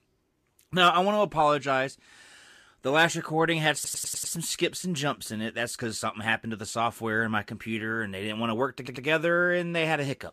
Now, I want to apologize. The last recording had some skips and jumps in it. That's because something happened to the software and my computer and they didn't want to work together and they had a